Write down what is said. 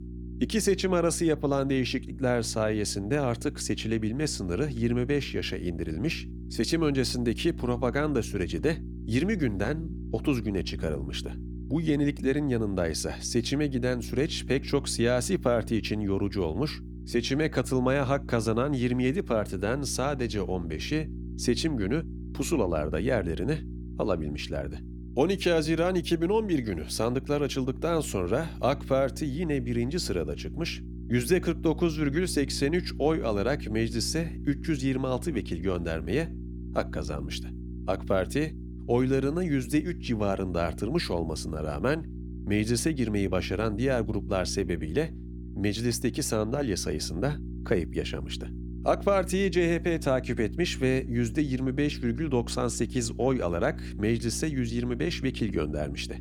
İki seçim arası yapılan değişiklikler sayesinde artık seçilebilme sınırı 25 yaşa indirilmiş, seçim öncesindeki propaganda süreci de 20 günden 30 güne çıkarılmıştı. Bu yeniliklerin yanındaysa seçime giden süreç pek çok siyasi parti için yorucu olmuş. Seçime katılmaya hak kazanan 27 partiden sadece 15'i seçim günü pusulalarda yerlerini alabilmişlerdi. 12 Haziran 2011 günü sandıklar açıldıktan sonra AK Parti yine birinci sırada çıkmış. %49,83 oy alarak meclise 326 vekil göndermeye hak kazanmıştı. AK Parti oylarını %3 civarında artırmış olmasına rağmen meclise girmeyi başaran diğer gruplar sebebiyle meclisteki sandalye sayısında kayıp yaşamıştı. AK Parti'yi CHP takip etmiş ve %25,98 oy alarak meclise 125 vekil göndermişti.